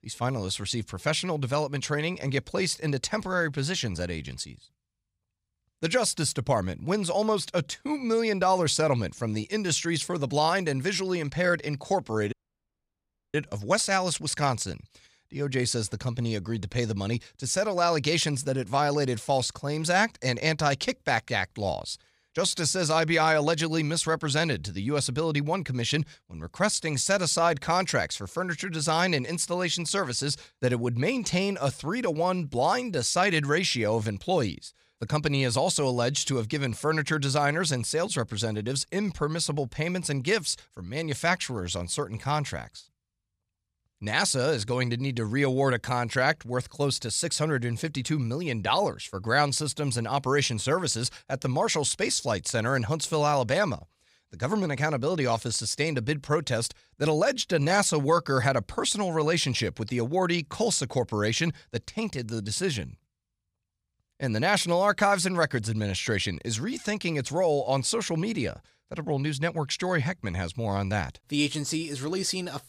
These finalists receive professional development training and get placed into temporary positions at agencies. The Justice Department wins almost a $2 million settlement from the Industries for the Blind and Visually Impaired Incorporated of West Allis, Wisconsin. DOJ says the company agreed to pay the money to settle allegations that it violated False Claims Act and Anti-Kickback Act laws. Justice says IBI allegedly misrepresented to the U.S. Ability One Commission when requesting set aside contracts for furniture design and installation services that it would maintain a three to one blind decided ratio of employees. The company is also alleged to have given furniture designers and sales representatives impermissible payments and gifts from manufacturers on certain contracts nasa is going to need to reaward a contract worth close to $652 million for ground systems and operation services at the marshall space flight center in huntsville alabama the government accountability office sustained a bid protest that alleged a nasa worker had a personal relationship with the awardee colsa corporation that tainted the decision and the National Archives and Records Administration is rethinking its role on social media. Federal News Network's Jory Heckman has more on that. The agency is releasing a